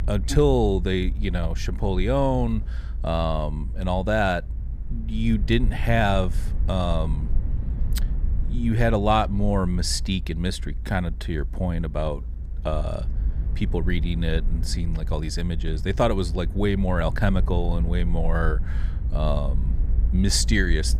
until they, you know, Champollion um, and all that, you didn't have, um, you had a lot more mystique and mystery kind of to your point about uh, people reading it and seeing, like, all these images. They thought it was, like, way more alchemical and way more um, mysterious